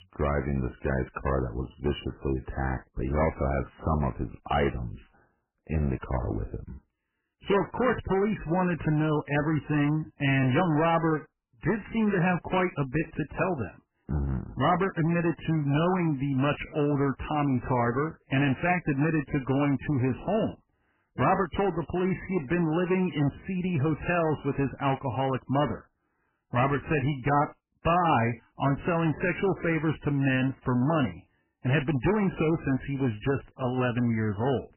driving this guy's car that was viciously attacked but he also has some of his items in the car with him. so of course police wanted to know everything and young robert did seem to have quite a bit to tell them. Robert admitted to knowing the much older Tommy Tarver and, in fact, admitted to going to his home. Robert told the police he had been living in seedy hotels with his alcoholic mother. Robert said he got by on selling sexual favors to men for money and had been doing so since he was just 11 years old.